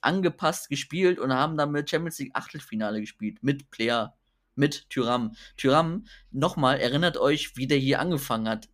angepasst gespielt und haben damit Champions League Achtelfinale gespielt mit Player. Mit Tyramm. Tyramm, nochmal, erinnert euch, wie der hier angefangen hat.